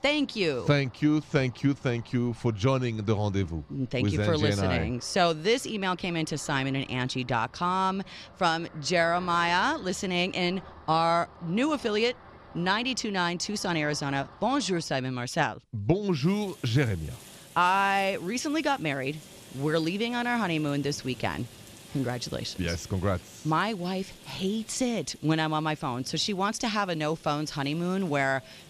Thank you. Thank you. Thank you. Thank you for joining the rendezvous. Thank you NGNI. for listening. So, this email came in to SimonAngie.com from Jeremiah, listening in our new affiliate 929 Tucson, Arizona. Bonjour, Simon Marcel. Bonjour, Jeremiah. I recently got married. We're leaving on our honeymoon this weekend. Congratulations. Yes, congrats. My wife hates it when I'm on my phone. So she wants to have a no phones honeymoon where